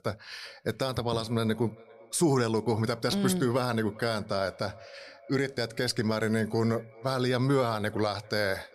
että on tavallaan niin kuin suhdeluku, mitä pitäisi mm. pystyä vähän niin kuin kääntämään. Että yrittäjät keskimäärin niin kuin vähän liian myöhään niin kuin lähtee